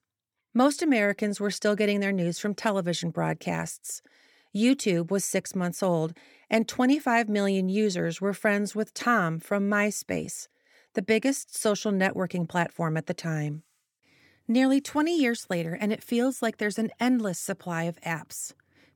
most americans were still getting their news from television broadcasts youtube was 6 months old and 25 million users were friends with tom from myspace the biggest social networking platform at the time Nearly 20 years later, and it feels like there's an endless supply of apps.